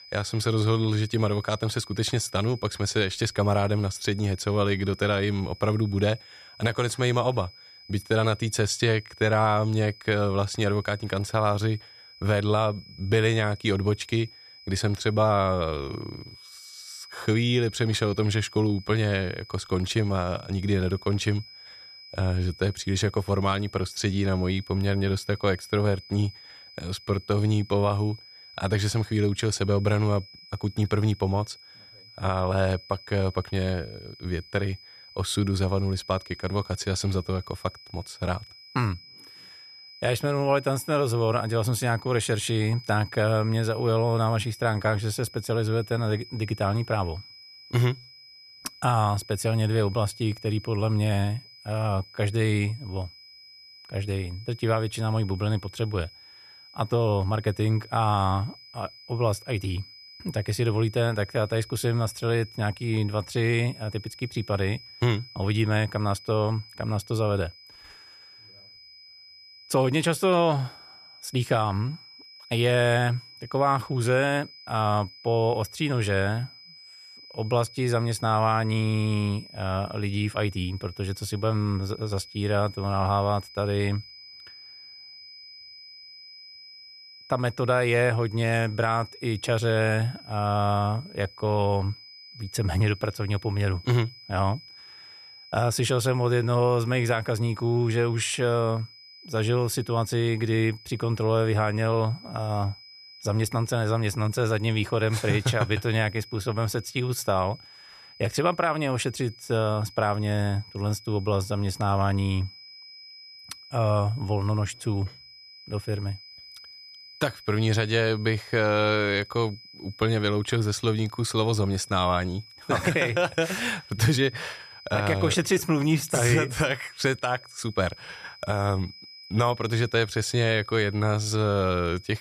Já jsem se rozhodl, že tím advokátem se skutečně stanu, pak jsme se ještě s kamarádem na střední hecovali, kdo teda jim opravdu bude. A nakonec jsme jima oba. Byť teda na té cestě, která mě k vlastní advokátní kanceláři vedla, byly nějaký odbočky, kdy jsem třeba chvíli přemýšlel o tom, že školu úplně jako skončím a nikdy je nedokončím, že to je příliš jako formální prostředí na mojí poměrně dost jako extrovertní sportovní povahu. A takže jsem chvíli učil sebeobranu a akutní první pomoc, okay. ale pak, pak mě větry osudu zavanuly zpátky k advokaci a jsem za to jako fakt moc rád. Mm. Já, když jsme mluvovali ten rozhovor a dělal jsem si nějakou rešerši, tak mě zaujalo na vašich stránkách, že se specializujete na digitální právo. Mm-hmm. A speciálně dvě oblasti, které podle mě každý, každý, drtivá většina mojí bubliny potřebuje. A to marketing a, a oblast IT. Tak jestli dovolíte, tak já tady zkusím nastřelit nějaký dva, tři typické případy mm-hmm. a uvidíme, kam nás to, kam nás to zavede. Co hodně často slýchám, je taková chůze po ostří nože v oblasti zaměstnávání lidí v IT, protože co si budeme zastírat a nalhávat tady. Ta metoda je hodně brát i čaře jako více méně do pracovního poměru. Mm-hmm. Jo? A slyšel jsem od jednoho z mých zákazníků, že už zažil situaci, kdy při kontrole vyháněl a zaměstnance, nezaměstnance zadním východem pryč, aby to nějakým způsobem se ctí ustal. Jak třeba právně ošetřit správně tuhle oblast zaměstnávání volnonožců do firmy? Tak v první řadě bych jako úplně vyloučil ze slovníku slovo zaměstnávání. Okay. Protože... Tak jako uh, ošetřit smluvní vztahy. Tak, tak, super. Um, No, protože to je přesně jako jedna z